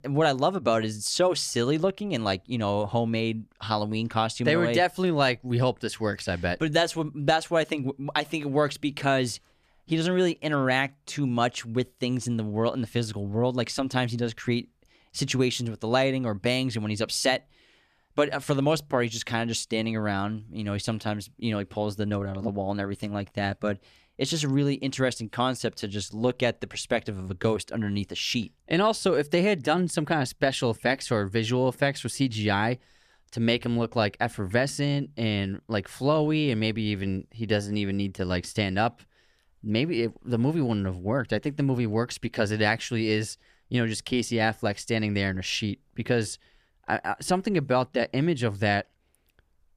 what I love about it is it's so silly looking and like you know, homemade Halloween costume. They were away. definitely like, We hope this works, I bet. But that's what that's what I think. I think it works because he doesn't really interact too much with things in the world in the physical world. Like sometimes he does create situations with the lighting or bangs, and when he's upset. But for the most part, he's just kind of just standing around. You know, he sometimes, you know, he pulls the note out of the wall and everything like that. But it's just a really interesting concept to just look at the perspective of a ghost underneath a sheet. And also, if they had done some kind of special effects or visual effects with CGI to make him look, like, effervescent and, like, flowy and maybe even he doesn't even need to, like, stand up, maybe it, the movie wouldn't have worked. I think the movie works because it actually is, you know, just Casey Affleck standing there in a sheet because – I, I, something about that image of that,